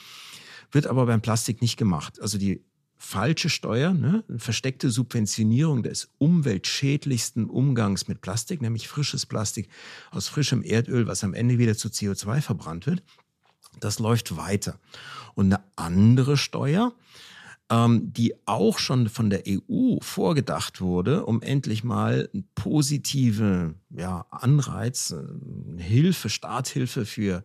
Wird aber beim Plastik nicht gemacht. Also die falsche Steuer, ne? versteckte Subventionierung des umweltschädlichsten Umgangs mit Plastik, nämlich frisches Plastik aus frischem Erdöl, was am Ende wieder zu CO2 verbrannt wird, das läuft weiter. Und eine andere Steuer, die auch schon von der EU vorgedacht wurde, um endlich mal positive Anreiz, Hilfe, Starthilfe für